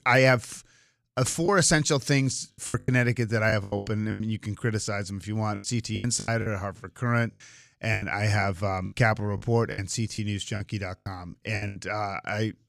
I have uh, four essential things for Connecticut that I have open, I and mean, you can criticize them if you want CT Insider, Hartford Current and i have um, capital report and ctnewsjunkie.com and uh, i